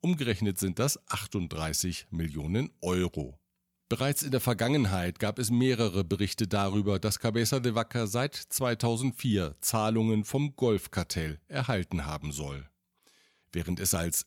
umgerechnet sind das 38 Millionen Euro. Bereits in der Vergangenheit gab es mehrere Berichte darüber, dass Cabeza de Vaca seit 2004 Zahlungen vom Golfkartell erhalten haben soll. Während es als